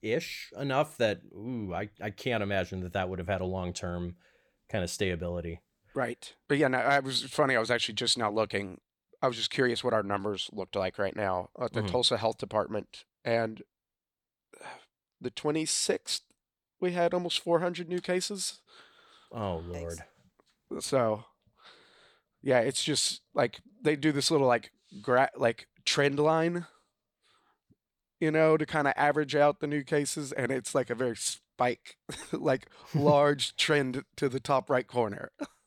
enough that ooh, I, I can't imagine that that would have had a long term kind of stability. Right, but yeah, no, I was funny. I was actually just now looking. I was just curious what our numbers looked like right now at the mm-hmm. Tulsa Health Department and the twenty sixth. We had almost four hundred new cases. Oh lord. Thanks. So, yeah, it's just like they do this little like. Gra- like trend line you know to kind of average out the new cases and it's like a very spike like large trend to the top right corner